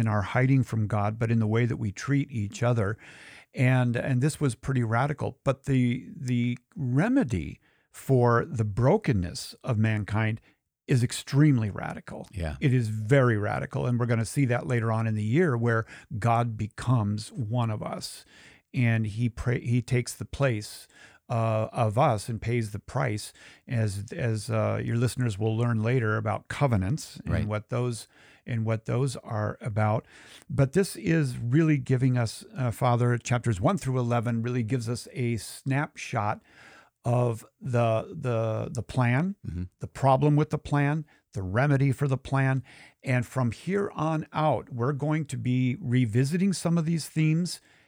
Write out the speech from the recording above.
our hiding from God, but in the way that we treat each other. And and this was pretty radical. But the the remedy for the brokenness of mankind is extremely radical. Yeah, it is very radical, and we're going to see that later on in the year where God becomes one of us. And he pray, he takes the place uh, of us and pays the price, as as uh, your listeners will learn later about covenants right. and what those and what those are about. But this is really giving us uh, Father chapters one through eleven. Really gives us a snapshot of the the the plan, mm-hmm. the problem with the plan, the remedy for the plan, and from here on out, we're going to be revisiting some of these themes.